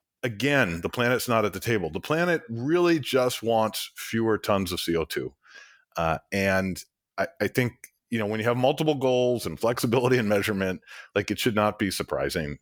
again, the planet's not at the table. The planet really just wants fewer tons of CO2. Uh, and I, I think, you know, when you have multiple goals and flexibility and measurement, like it should not be surprising